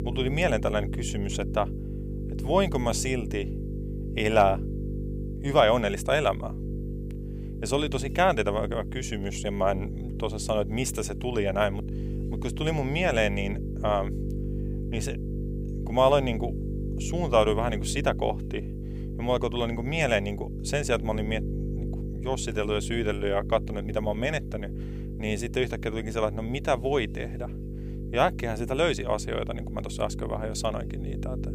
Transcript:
tuli mieleen tällainen kysymys, että et voinko mä silti elää hyvä ja onnellista elämää? Ja se oli tosi kääntävä kysymys, ja mä en sano, että mistä se tuli ja näin. Mutta mut kun se tuli mun mieleen, niin, äh, niin se kun mä aloin niin suuntaudun vähän niin kuin sitä kohti, ja mulle alkoi tulla niin kuin mieleen, niin kuin sen sijaan, että mä olin miet- niin jossitellut ja syytellyt ja katsonut, mitä mä oon menettänyt, niin sitten yhtäkkiä tulikin sellainen, että no mitä voi tehdä? Ja äkkiähän sitä löysi asioita, niin kuin mä tuossa äsken vähän jo sanoinkin niitä, että,